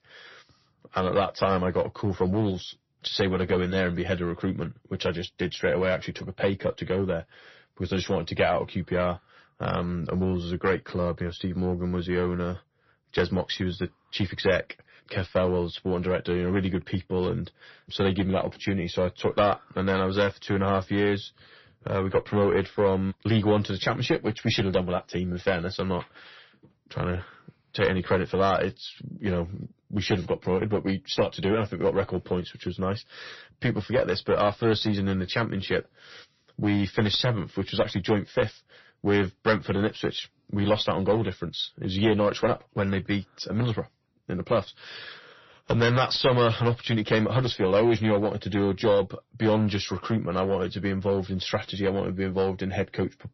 and at that time, I got a call from Wolves to say would I go in there and be head of recruitment, which I just did straight away. I Actually, took a pay cut to go there because I just wanted to get out of QPR. Um, and Wolves was a great club. You know, Steve Morgan was the owner, Jez Moxey was the chief exec, Kev Fellwell, the sporting director. You know, really good people, and so they gave me that opportunity. So I took that, and then I was there for two and a half years. Uh, we got promoted from League One to the Championship, which we should have done with that team. In fairness, I'm not trying to take any credit for that. It's you know we should have got promoted, but we started to do it. And I think we got record points, which was nice. People forget this, but our first season in the Championship, we finished seventh, which was actually joint fifth with Brentford and Ipswich. We lost out on goal difference. It was the year Norwich went up when they beat Middlesbrough in the playoffs. And then that summer, an opportunity came at Huddersfield. I always knew I wanted to do a job beyond just recruitment. I wanted to be involved in strategy. I wanted to be involved in head coach